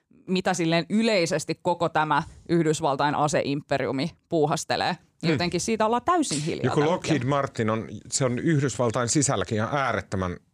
mitä silleen yleisesti koko tämä Yhdysvaltain aseimperiumi puuhastelee. Jotenkin mm. siitä ollaan täysin hiljaa. Joku Lockheed Martin on, se on Yhdysvaltain sisälläkin äärettömän